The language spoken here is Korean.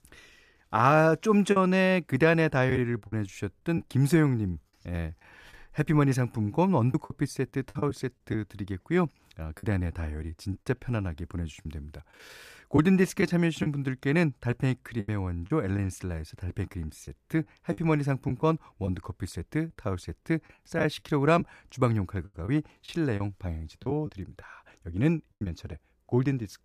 아, 좀 전에 그단의 다이어리를 보내주셨던 김소영님 예. 해피머니 상품권 원두 커피 세트 타올 세트 드리겠고요. 그대 안에 다이어리 진짜 편안하게 보내주시면 됩니다. 골든 디스크에 참여해주시는 분들께는 달팽이 크림의 원조 엘렌 슬라이서 달팽이 크림 세트 해피머니 상품권 원두 커피 세트 타올 세트 쌀 10kg 주방용 칼과 가위 실내용 방향지도 드립니다. 여기는 김현철의 골든